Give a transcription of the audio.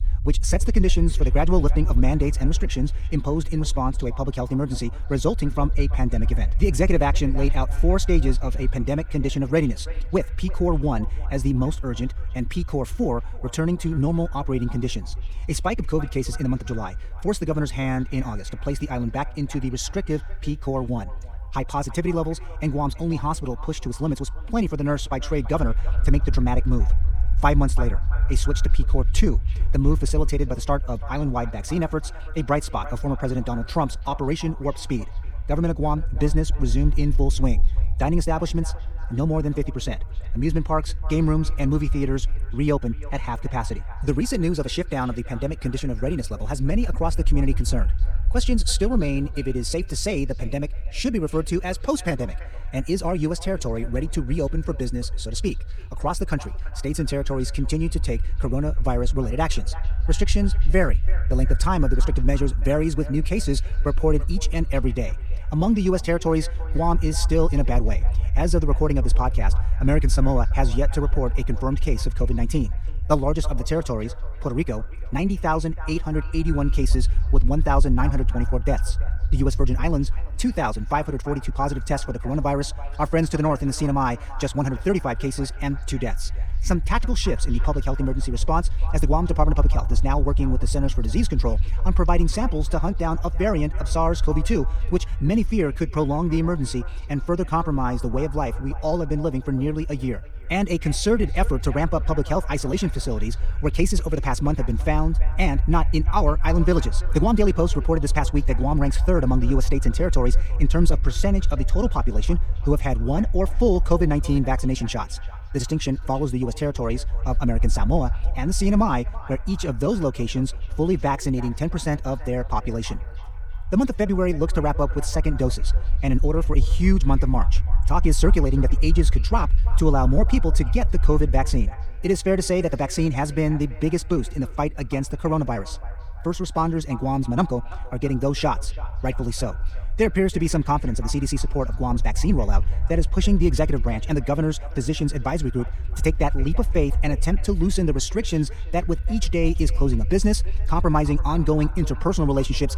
which sets the conditions for the gradual lifting of mandates and restrictions imposed in response to a public health emergency resulting from a pandemic event. The executive action laid out four stages of a pandemic condition of readiness, with PCOR 1 as the most urgent. And P Corps 4 returning to normal operating conditions. A spike of COVID cases in the month of July forced the governor's hand in August to place the island back into the restrictive P Corps 1. High positivity levels and Guam's only hospital pushed to its limits was plenty for the nurse by trade governor to make the dramatic move. Five months later, a switch to P Corps 2. The move facilitated by the start of island wide vaccine efforts, a bright spot of former President Donald Trump's Operation Warp Speed. Government of Guam business resumed in full swing. Dining establishments, no more than 50%. Amusement parks, game rooms, and movie theaters reopen at half capacity. The recent news of a shift down of the pandemic condition of readiness level has many across the community concerned. Questions still remain if it is safe to say the pandemic should be referred to as post pandemic. And is our U.S. territory ready to reopen for business, so to speak? Across the country, states and territories continue to take coronavirus related actions. Restrictions vary. The length of time of the restrictive measures varies with new cases reported each and every day. Among the U.S. territories, Guam is still in a bad way. As of the recording of this podcast, American Samoa has yet to report a confirmed case of COVID 19. The largest of the territories, Puerto Rico, 90,881 cases with 1,924 deaths. The U.S. Virgin Islands, 2,542 positive tests for the coronavirus. Our friends to the north in the CNMI, just 135 cases and two deaths. Some tactical shifts in the public health emergency response as the Guam Department of Public Health is now working with the Centers for Disease Control on providing samples to hunt down a variant of SARS CoV 2, which many fear could prolong the emergency and further compromise the way of life we all have been living for nearly a year. And a concerted effort to ramp up public health isolation facilities where cases over the past month have been found and not in our island villages. The Guam Daily Post reported this past week that Guam ranks 3rd among the US states and territories in terms of percentage of the total population who have had one or full COVID-19 vaccination shots. The distinction follows the US territories of American Samoa and the CNMI where each of those locations fully vaccinating 10% of their population the month of february looks to wrap up with second doses and an order for a huge month of march talk is circulating that the ages could drop to allow more people to get the covid vaccine it is fair to say that the vaccine has been the biggest boost in the fight against the coronavirus first responders and guam's manumco are getting those shots rightfully so there appears to be some confidence of the cdc support of guam's vaccine rollout that is pushing the executive branch and the governor's physicians advisory group to take that leap of faith and attempt to loosen the restrictions that, with each day, is closing a business, compromising ongoing interpersonal relationships,